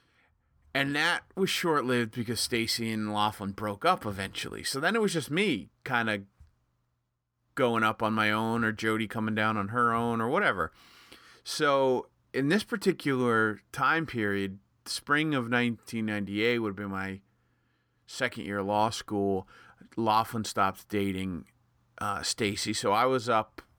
and that was short-lived because stacy and laughlin broke up eventually so then it was just me kind of Going up on my own, or Jody coming down on her own, or whatever. So, in this particular time period, spring of 1998 would be my second year of law school. Laughlin stopped dating uh, Stacy, so I was up